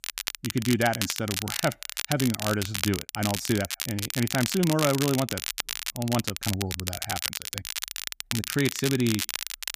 you could do that instead of having an artist do it. I don't see that any, anytime soon, nor do I really want that i want a kind of world where that happens i think and the creativity